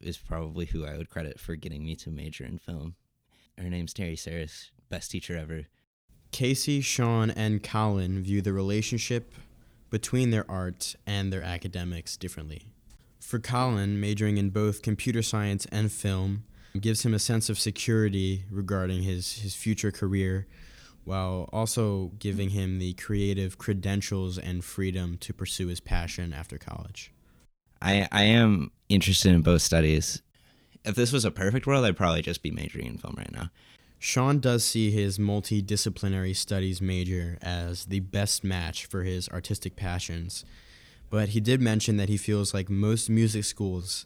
is probably who I would credit for getting me to major in film her name's Terry Saris best teacher ever Casey Sean and Colin view the relationship between their art and their academics, differently. For Colin, majoring in both computer science and film gives him a sense of security regarding his, his future career while also giving him the creative credentials and freedom to pursue his passion after college. I, I am interested in both studies. If this was a perfect world, I'd probably just be majoring in film right now. Sean does see his multidisciplinary studies major as the best match for his artistic passions, but he did mention that he feels like most music schools